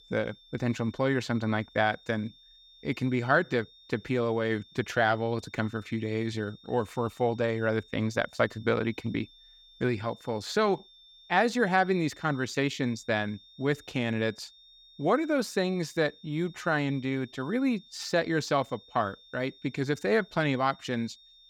the potential employee or something like that, then it can be hard to to peel away to travel to come for a few days or or for a full day or other things. That flexibility can be. Really helpful. So as you're having these conversations then with candidates, what are those things that you try and do to really set yourself apart, right? Because if they have plenty of options,